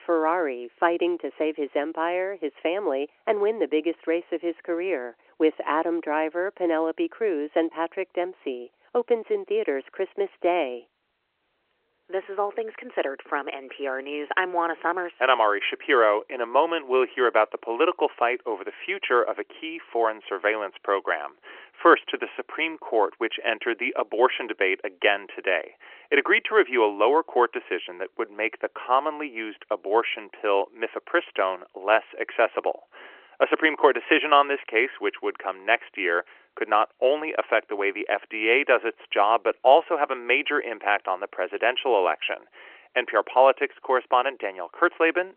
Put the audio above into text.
Ferrari fighting to save his empire, his family, and win the biggest race of his career, with Adam Driver, Penelope Cruz, and Patrick Dempsey, opens in theaters Christmas Day. This is all things considered from NPR News. I'm Juana Summers. And I'm Ari Shapiro. In a moment, we'll hear about the political fight over the future of a key foreign surveillance program. First, to the Supreme Court, which entered the abortion debate again today. It agreed to review a lower court decision that would make the commonly used abortion pill Mifepristone less accessible. A Supreme Court decision on this case, which would come next year, could not only affect the way the FDA does its job, but also have a major impact on the presidential election. NPR politics correspondent Daniel Kurtzleben